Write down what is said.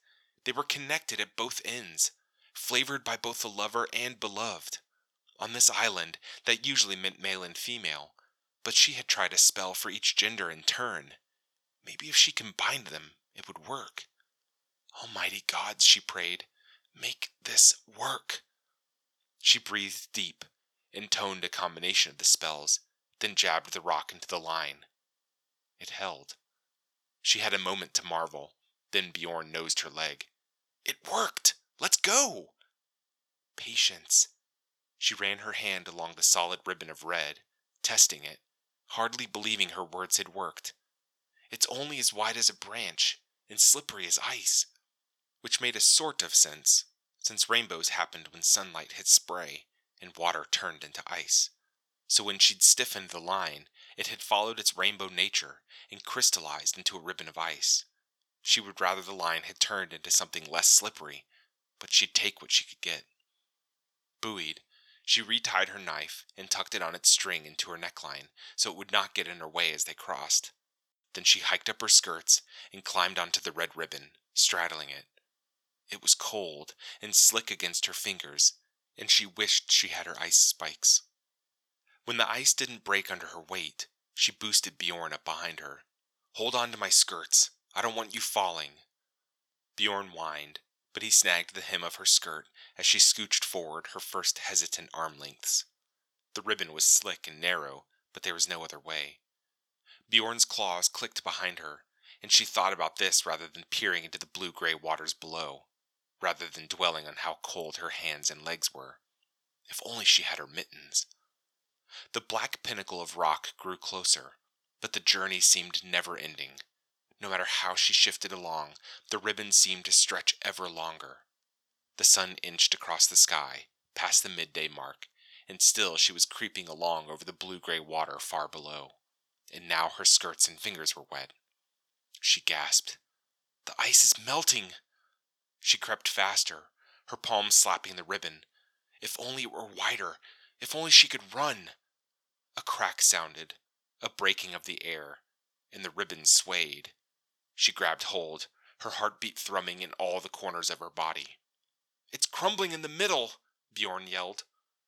They were connected at both ends, flavored by both the lover and beloved. On this island, that usually meant male and female, but she had tried a spell for each gender in turn. Maybe if she combined them, it would work. Almighty gods, she prayed, make this work. She breathed deep, intoned a combination of the spells, then jabbed the rock into the line. It held. She had a moment to marvel, then Bjorn nosed her leg. It worked. Let's go. Patience she ran her hand along the solid ribbon of red, testing it, hardly believing her words had worked. It's only as wide as a branch and slippery as ice, which made a sort of sense, since rainbows happened when sunlight hit spray and water turned into ice. So when she'd stiffened the line, it had followed its rainbow nature and crystallized into a ribbon of ice. She would rather the line had turned into something less slippery, but she'd take what she could get. Buoyed, she retied her knife and tucked it on its string into her neckline so it would not get in her way as they crossed. Then she hiked up her skirts and climbed onto the red ribbon, straddling it. It was cold and slick against her fingers, and she wished she had her ice spikes. When the ice didn't break under her weight, she boosted Bjorn up behind her. Hold on to my skirts. I don't want you falling. Bjorn whined, but he snagged the hem of her skirt as she scooched forward her first hesitant arm lengths. The ribbon was slick and narrow, but there was no other way. Bjorn's claws clicked behind her, and she thought about this rather than peering into the blue-gray waters below, rather than dwelling on how cold her hands and legs were. If only she had her mittens! The black pinnacle of rock grew closer, but the journey seemed never ending. No matter how she shifted along, the ribbon seemed to stretch ever longer. The sun inched across the sky, past the midday mark, and still she was creeping along over the blue gray water far below. And now her skirts and fingers were wet. She gasped, The ice is melting! She crept faster, her palms slapping the ribbon. If only it were wider! If only she could run! A crack sounded, a breaking of the air, and the ribbon swayed. She grabbed hold, her heartbeat thrumming in all the corners of her body. It's crumbling in the middle! Bjorn yelled.